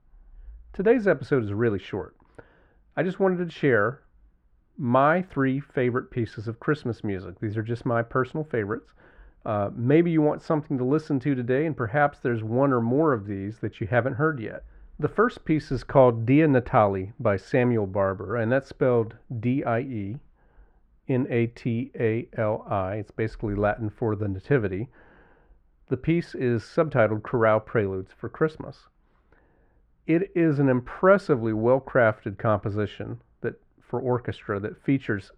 Today's episode is really short. I just wanted to share my three favorite pieces of Christmas music. These are just my personal favorites. Uh, maybe you want something to listen to today, and perhaps there's one or more of these that you haven't heard yet. The first piece is called Dia Natale by Samuel Barber, and that's spelled D I E. Natali—it's basically Latin for the Nativity. The piece is subtitled Corral Preludes for Christmas. It is an impressively well-crafted composition that, for orchestra, that features